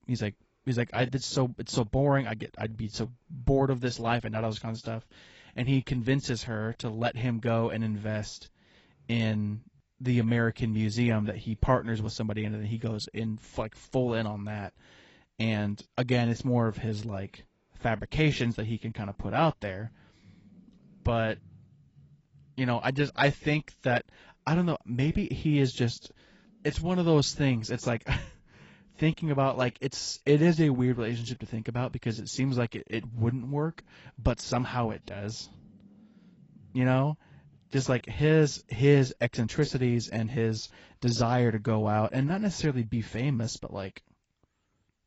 He's like, he's like I. it's so, it's so boring I get, i'd be so bored of this life and not all this kind of stuff and he convinces her to let him go and invest in the american museum that he partners with somebody in, and then he goes in like full in on that and again it's more of his like fabrications that he can kind of put out there but you know i just i think that i don't know maybe he is just it's one of those things it's like thinking about like it's it is a weird relationship to think about because it seems like it, it wouldn't work but somehow it does you know just like his his eccentricities and his desire to go out and not necessarily be famous but like